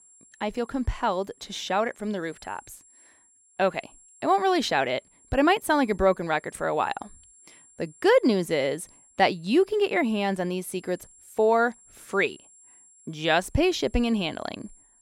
I feel compelled to shout it from the rooftops. Okay, I won't really shout it but it might sound like a broken record for a while the good news is that you can get your hands on these secrets for free just pay shipping and handling